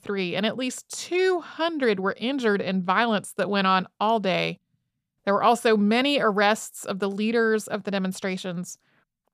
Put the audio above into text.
3 and at least 200 were injured in violence that went on all day. There were also many arrests of the leaders of the demonstrations.